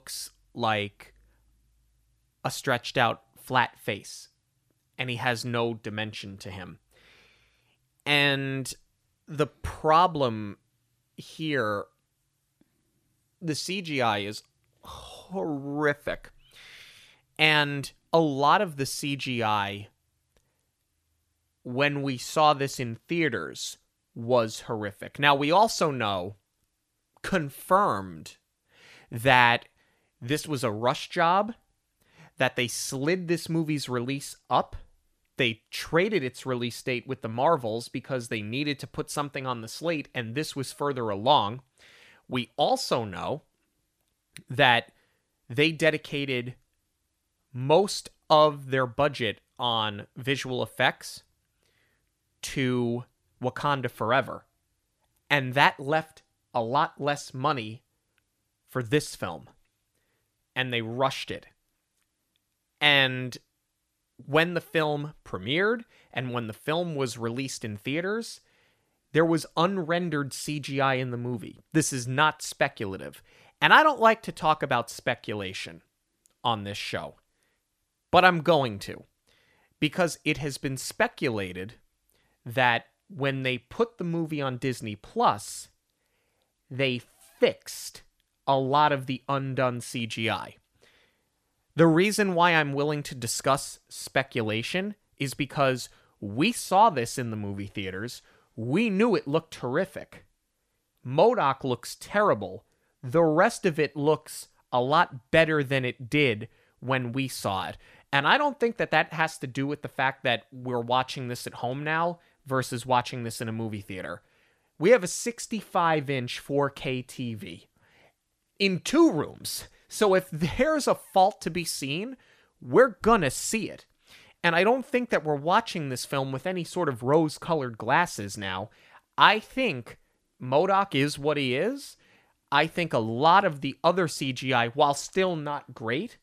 like a stretched out flat face, and he has no dimension to him. And the problem here the CGI is horrific. And a lot of the CGI, when we saw this in theaters, was horrific. Now, we also know, confirmed, that this was a rush job. That they slid this movie's release up. They traded its release date with the Marvels because they needed to put something on the slate, and this was further along. We also know that they dedicated most of their budget on visual effects to Wakanda Forever, and that left a lot less money for this film, and they rushed it and when the film premiered and when the film was released in theaters there was unrendered CGI in the movie this is not speculative and i don't like to talk about speculation on this show but i'm going to because it has been speculated that when they put the movie on disney plus they fixed a lot of the undone CGI the reason why i'm willing to discuss speculation is because we saw this in the movie theaters we knew it looked terrific modoc looks terrible the rest of it looks a lot better than it did when we saw it and i don't think that that has to do with the fact that we're watching this at home now versus watching this in a movie theater we have a 65 inch 4k tv in two rooms so if there's a fault to be seen we're gonna see it and i don't think that we're watching this film with any sort of rose-colored glasses now i think modoc is what he is i think a lot of the other cgi while still not great